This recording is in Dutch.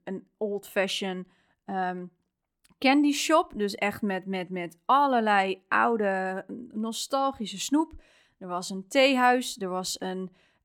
een old fashioned. Um, Candy Shop, dus echt met met met allerlei oude nostalgische snoep. Er was een theehuis, er was een